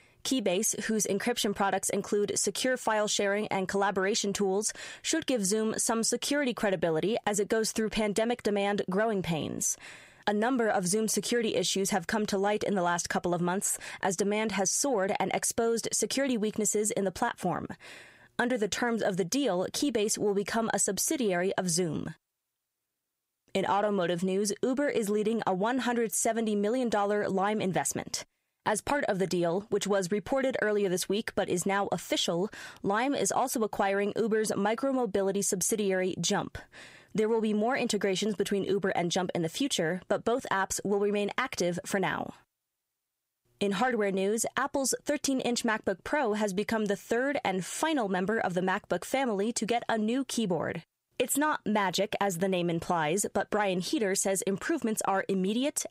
Keybase, whose encryption products include secure file sharing and collaboration tools, should give Zoom some security credibility as it goes through pandemic demand growing pains. A number of Zoom security issues have come to light in the last couple of months as demand has soared and exposed security weaknesses in the platform. Under the terms of the deal, Keybase will become a subsidiary of Zoom. In automotive news, Uber is leading a $170 million Lime investment. As part of the deal, which was reported earlier this week but is now official, Lime is also acquiring Uber's micromobility subsidiary, Jump. There will be more integrations between Uber and Jump in the future, but both apps will remain active for now. In hardware news, Apple's 13 inch MacBook Pro has become the third and final member of the MacBook family to get a new keyboard. It's not magic, as the name implies, but Brian Heater says improvements are immediate